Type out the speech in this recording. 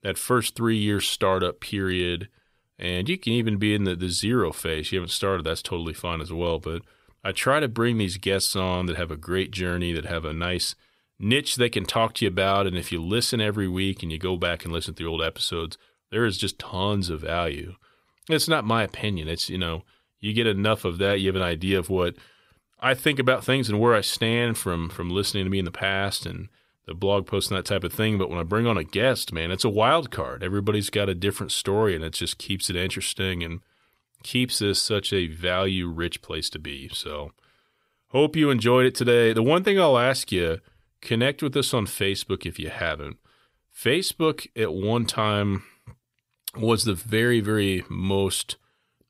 that first three year startup period and you can even be in the, the zero phase if you haven't started that's totally fine as well but I try to bring these guests on that have a great journey that have a nice niche they can talk to you about and if you listen every week and you go back and listen to the old episodes there is just tons of value. It's not my opinion. It's, you know, you get enough of that, you have an idea of what I think about things and where I stand from from listening to me in the past and the blog posts and that type of thing, but when I bring on a guest, man, it's a wild card. Everybody's got a different story and it just keeps it interesting and Keeps this such a value rich place to be. So, hope you enjoyed it today. The one thing I'll ask you connect with us on Facebook if you haven't. Facebook at one time was the very, very most